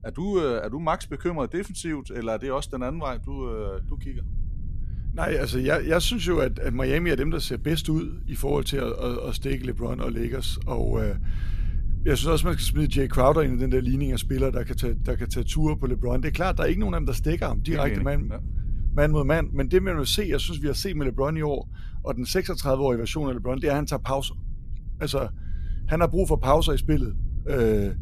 Er du, maks øh, er du max bekymret defensivt, eller er det også den anden vej, du, øh, du kigger? Nej, altså, jeg, jeg synes jo, at, at Miami er dem, der ser bedst ud i forhold til at, at, at stikke LeBron og Lakers, og øh, jeg synes også, man skal smide Jay Crowder ind okay. i den der ligning af spillere, der kan, tage, der kan tage ture på LeBron. Det er klart, der er ikke nogen af dem, der stikker ham direkte det mand, ja. mand mod mand. Men det, man vil se, jeg synes, vi har set med LeBron i år, og den 36-årige version af LeBron, det er, at han tager pauser. Altså, han har brug for pauser i spillet.